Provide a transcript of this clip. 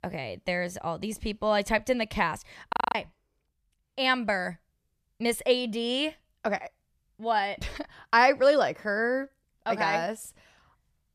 Okay, there's all these people. I typed in the cast. Okay, Amber, Miss AD. Okay, what? I really like her. Okay, I guess.